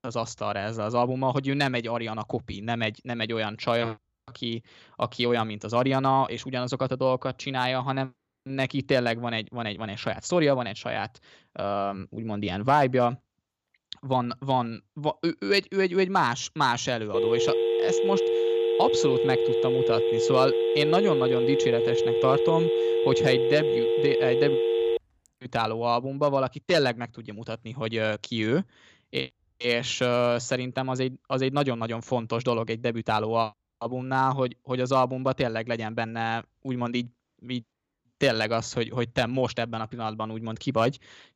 az asztalra ezzel az albummal, hogy ő nem egy Ariana kopi, nem egy, nem egy, olyan csaj, aki, aki, olyan, mint az Ariana, és ugyanazokat a dolgokat csinálja, hanem neki tényleg van egy, van egy, van egy saját szorja, van egy saját, szória, van egy saját uh, úgymond ilyen vibe van, van va, ő, ő, egy, ő, egy, ő, egy, ő, egy más, más előadó, és a, ezt most Abszolút meg tudta mutatni, szóval én nagyon-nagyon dicséretesnek tartom, hogyha egy debütáló de, albumban valaki tényleg meg tudja mutatni, hogy uh, ki ő, és uh, szerintem az egy, az egy nagyon-nagyon fontos dolog egy debütáló albumnál, hogy hogy az albumban tényleg legyen benne, úgymond így, így tényleg az, hogy, hogy te most ebben a pillanatban, úgymond ki vagy,